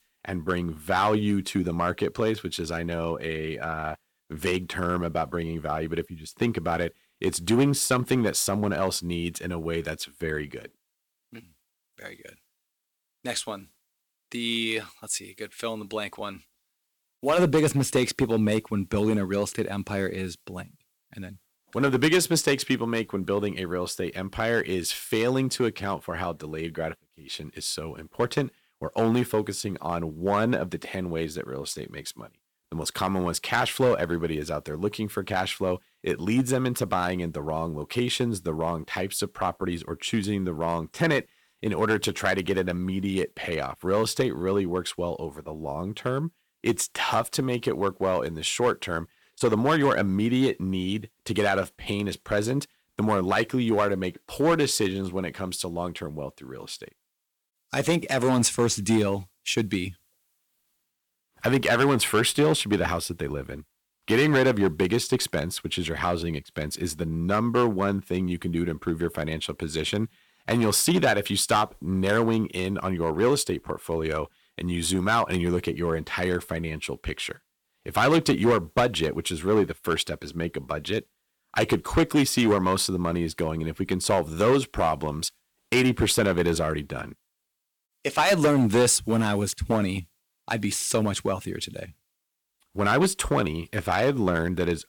and bring value to the marketplace, which is, I know, a uh, vague term about bringing value, but if you just think about it, it's doing something that someone else needs in a way that's very good. Very good. Next one. The let's see, a good fill in the blank one. One of the biggest mistakes people make when building a real estate empire is blank. And then one of the biggest mistakes people make when building a real estate empire is failing to account for how delayed gratification is so important. We're only focusing on one of the ten ways that real estate makes money. The most common one is cash flow. Everybody is out there looking for cash flow. It leads them into buying in the wrong locations, the wrong types of properties, or choosing the wrong tenant. In order to try to get an immediate payoff, real estate really works well over the long term. It's tough to make it work well in the short term. So, the more your immediate need to get out of pain is present, the more likely you are to make poor decisions when it comes to long term wealth through real estate. I think everyone's first deal should be. I think everyone's first deal should be the house that they live in. Getting rid of your biggest expense, which is your housing expense, is the number one thing you can do to improve your financial position. And you'll see that if you stop narrowing in on your real estate portfolio and you zoom out and you look at your entire financial picture. If I looked at your budget, which is really the first step, is make a budget, I could quickly see where most of the money is going. And if we can solve those problems, 80% of it is already done. If I had learned this when I was 20, I'd be so much wealthier today. When I was 20, if I had learned that it's